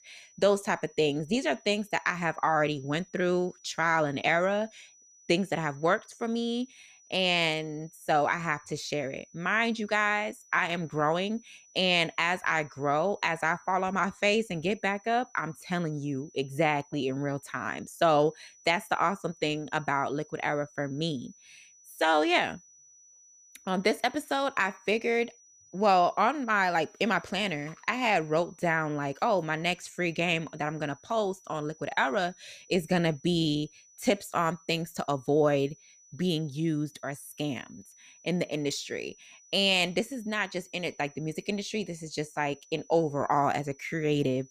those type of things these are things that I have already went through trial and error things that have worked for me and so I have to share it mind you guys I am growing and as I grow as I fall on my face and get back up I'm telling you exactly in real time so that's the awesome thing about liquid era for me so yeah on this episode I figured well, on my like in my planner, I had wrote down like, oh, my next free game that I'm gonna post on Liquid era is gonna be tips on things to avoid being used or scammed in the industry. And this is not just in it like the music industry. This is just like an overall as a creative.